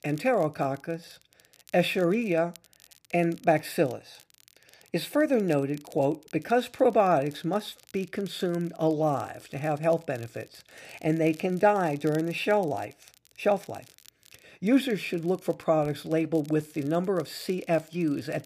enterococcus, escheria, and bacillus. It's further noted, quote, because probiotics must be consumed alive to have health benefits and they can die during the shell life, shelf life. Users should look for products labeled with the number of CFUs at